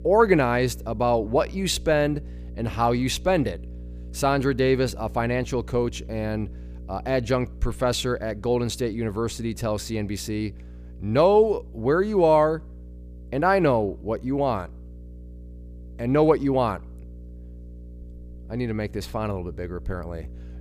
organized about what you spend and how you spend it. Sandra Davis, a financial coach and uh, adjunct professor at Golden State University, tells CNBC know where you are, and I know what you want. And know what you want. I need to make this font a little bit bigger, apparently.